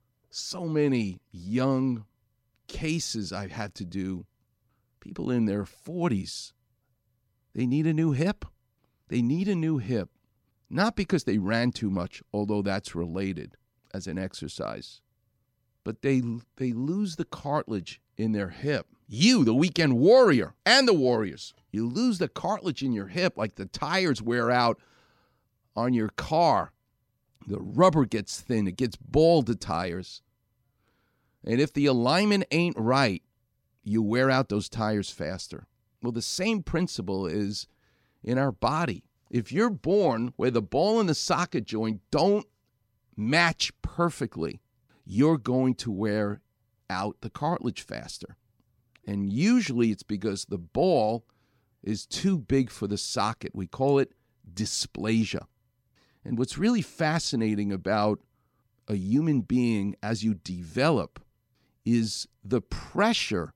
so many young cases i've had to do people in their 40s they need a new hip they need a new hip not because they ran too much, although that's related as an exercise, but they, they lose the cartilage in their hip. You, the weekend warrior, and the Warriors, you lose the cartilage in your hip like the tires wear out on your car. The rubber gets thin, it gets bald, the tires. And if the alignment ain't right, you wear out those tires faster. Well, the same principle is in our body. If you're born where the ball and the socket joint don't match perfectly, you're going to wear out the cartilage faster. And usually it's because the ball is too big for the socket. We call it dysplasia. And what's really fascinating about a human being as you develop is the pressure